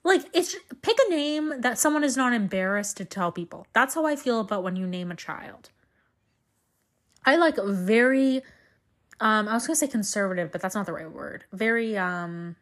like it's pick a name that someone is not embarrassed to tell people that's how i feel about when you name a child i like very um i was going to say conservative but that's not the right word very um